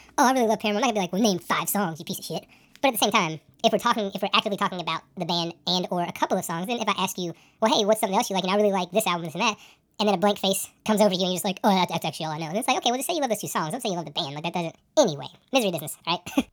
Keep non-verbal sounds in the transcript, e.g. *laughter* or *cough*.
oh, I really love Paramore. I'm not gonna be like, well, name five songs, you piece of shit. But at the same time, if we're talking, if we're actively talking about the band and or a couple of songs, then if I ask you, well, hey, what's something else you like? You know, I really like this album, and this and that. And then a blank face comes over to you, and you're just like, oh, that's actually all I know. And it's like, okay, well, just say you love those two songs. Don't say you love the band. Like that doesn't, anyway. Misery business, right? *laughs*